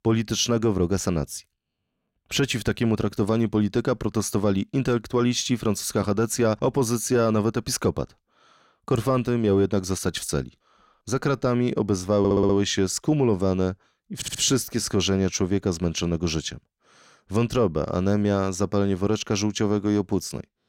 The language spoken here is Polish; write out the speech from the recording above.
politycznego wroga sanacji. Przeciw takiemu traktowaniu polityka protestowali intelektualiści, francuska Hadecja, opozycja, a nawet episkopat. Korfanty miał jednak zostać w celi. Za kratami obezwały się skumulowane i wszystkie skorzenia człowieka zmęczonego życiem: Wątroba, anemia, zapalenie woreczka żółciowego i opłucnej.